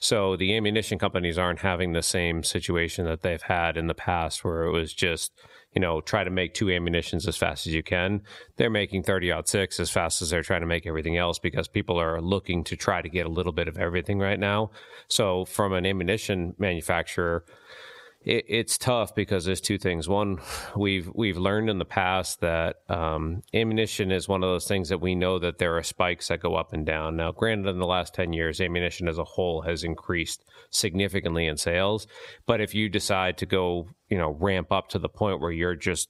So the ammunition companies aren't having the same situation that they've had in the past, where it was just, you know, try to make two ammunitions as fast as you can. They're making thirty out six as fast as they're trying to make everything else, because people are looking to try to get a little bit of everything right now. So from an ammunition manufacturer. It's tough because there's two things. One, we've we've learned in the past that um, ammunition is one of those things that we know that there are spikes that go up and down. Now, granted, in the last ten years, ammunition as a whole has increased significantly in sales. But if you decide to go, you know, ramp up to the point where you're just,